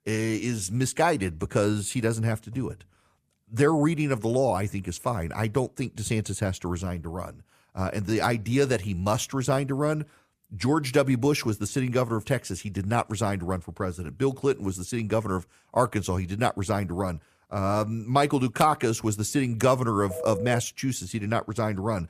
is misguided because he doesn't have to do it. Their reading of the law, I think, is fine. I don't think DeSantis has to resign to run. Uh, and the idea that he must resign to run George W. Bush was the sitting governor of Texas. He did not resign to run for president. Bill Clinton was the sitting governor of Arkansas. He did not resign to run. Um, michael dukakis was the sitting governor of, of massachusetts he did not resign to run